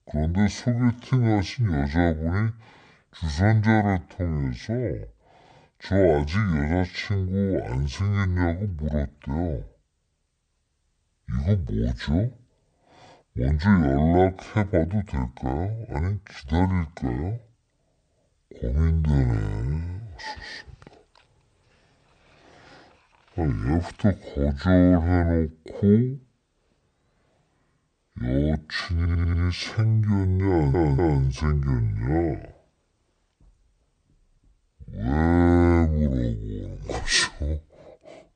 그런데 소개팅 하신 여자분이 주선자를 통해서, 저 아직 여자친구 안 생겼냐고 물었대요. 이거 뭐죠? 먼저 연락해봐도 될까요? 아니 기다릴까요? 고민되네. 셨습니다 애프터 거절해놓고, 여친이 생겼냐, 안 생겼냐? 왜 물어보는 거죠?